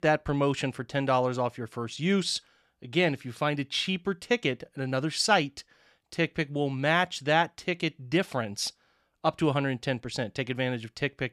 that promotion for $10 off your first use. Again, if you find a cheaper ticket at another site. Tickpick will match that ticket difference up to 110%. Take advantage of